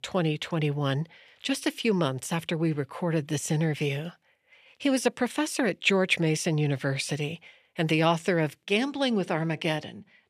just a few months after we recorded this interview. He was a professor at George Mason University and the author of Gambling with Armageddon.